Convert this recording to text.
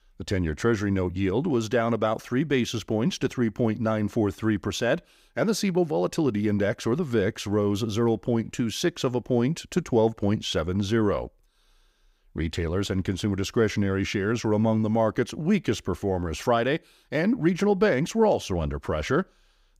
the 10-year treasury note yield was down about three basis points to 3.943% and the sibo volatility index or the vix rose 0.26 of a point to 12.70 retailers and consumer discretionary shares were among the market's weakest performers friday and regional banks were also under pressure